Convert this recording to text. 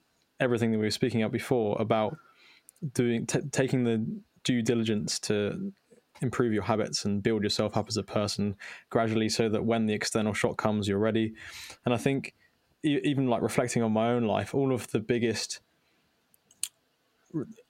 everything that we were speaking about before about doing t- taking the due diligence to improve your habits and build yourself up as a person gradually so that when the external shock comes, you're ready. And I think e- even like reflecting on my own life, all of the biggest.